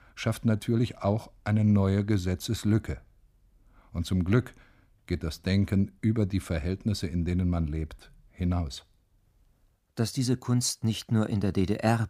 schafft natürlich auch eine neue Gesetzeslücke. Und zum Glück geht das Denken über die Verhältnisse, in denen man lebt, hinaus dass diese Kunst nicht nur in der DDR